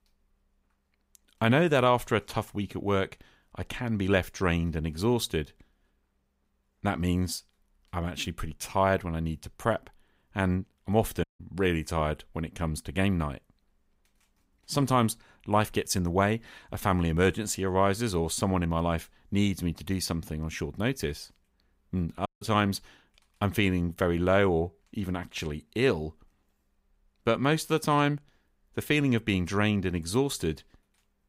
i know that after a tough week at work i can be left drained and exhausted that means i'm actually pretty tired when i need to prep and i'm often really tired when it comes to game night Sometimes life gets in the way, a family emergency arises, or someone in my life needs me to do something on short notice. And other times, I'm feeling very low or even actually ill. But most of the time, the feeling of being drained and exhausted,